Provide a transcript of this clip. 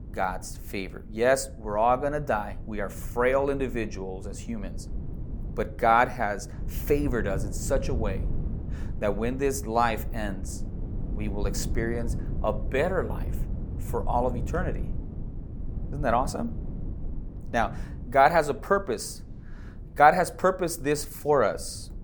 god's favor yes we're all going to die we are frail individuals as humans but god has favored us in such a way that when this life ends we will experience a better life for all of eternity isn't that awesome now god has a purpose god has purposed this for us